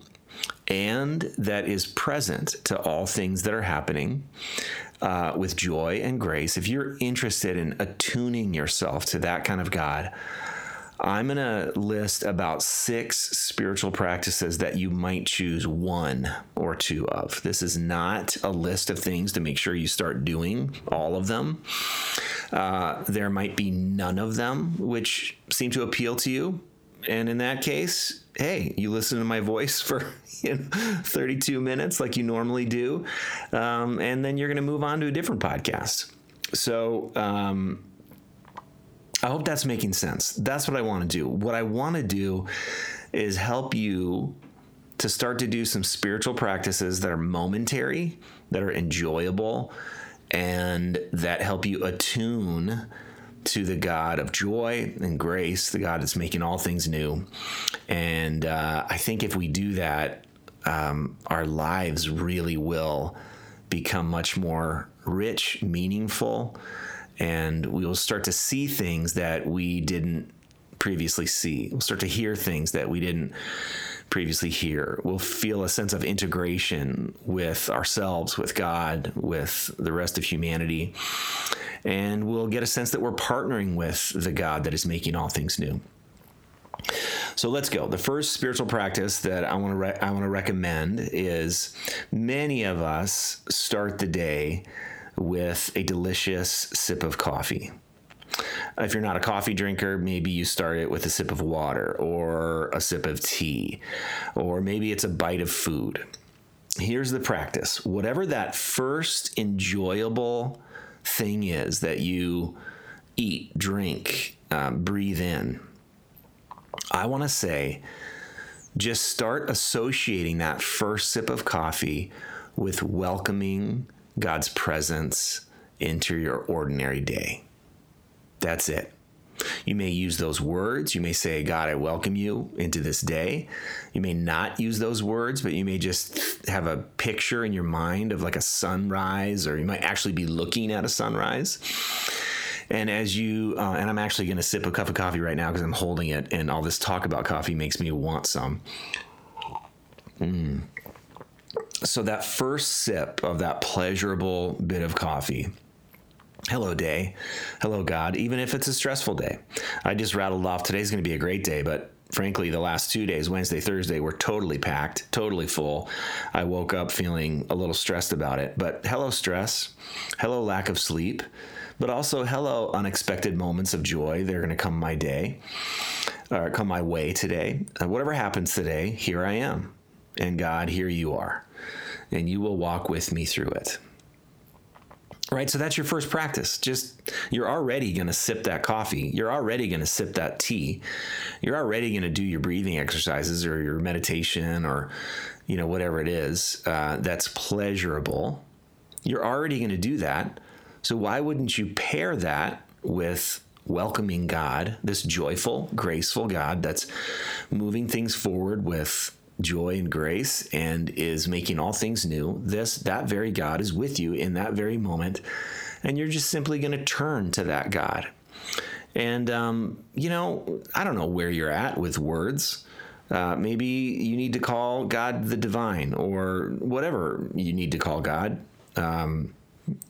and that is present to all things that are happening uh, with joy and grace. if you're interested in attuning yourself to that kind of God, I'm going to list about six spiritual practices that you might choose one or two of. This is not a list of things to make sure you start doing all of them. Uh, there might be none of them which seem to appeal to you. And in that case, hey, you listen to my voice for you know, 32 minutes like you normally do, um, and then you're going to move on to a different podcast. So, um, i hope that's making sense that's what i want to do what i want to do is help you to start to do some spiritual practices that are momentary that are enjoyable and that help you attune to the god of joy and grace the god that's making all things new and uh, i think if we do that um, our lives really will become much more rich meaningful and we will start to see things that we didn't previously see. We'll start to hear things that we didn't previously hear. We'll feel a sense of integration with ourselves, with God, with the rest of humanity. And we'll get a sense that we're partnering with the God that is making all things new. So let's go. The first spiritual practice that I wanna, re- I wanna recommend is many of us start the day. With a delicious sip of coffee. If you're not a coffee drinker, maybe you start it with a sip of water or a sip of tea, or maybe it's a bite of food. Here's the practice whatever that first enjoyable thing is that you eat, drink, uh, breathe in, I wanna say just start associating that first sip of coffee with welcoming. God's presence into your ordinary day. That's it. You may use those words. You may say, God, I welcome you into this day. You may not use those words, but you may just have a picture in your mind of like a sunrise, or you might actually be looking at a sunrise. And as you, uh, and I'm actually going to sip a cup of coffee right now because I'm holding it, and all this talk about coffee makes me want some. Mmm. So, that first sip of that pleasurable bit of coffee, hello, day. Hello, God, even if it's a stressful day. I just rattled off, today's going to be a great day. But frankly, the last two days, Wednesday, Thursday, were totally packed, totally full. I woke up feeling a little stressed about it. But hello, stress. Hello, lack of sleep. But also, hello, unexpected moments of joy. They're going to come my day or come my way today. And whatever happens today, here I am. And God, here you are. And you will walk with me through it. Right? So that's your first practice. Just, you're already going to sip that coffee. You're already going to sip that tea. You're already going to do your breathing exercises or your meditation or, you know, whatever it is uh, that's pleasurable. You're already going to do that. So why wouldn't you pair that with welcoming God, this joyful, graceful God that's moving things forward with? Joy and grace, and is making all things new. This, that very God is with you in that very moment. And you're just simply going to turn to that God. And, um, you know, I don't know where you're at with words. Uh, maybe you need to call God the divine, or whatever you need to call God um,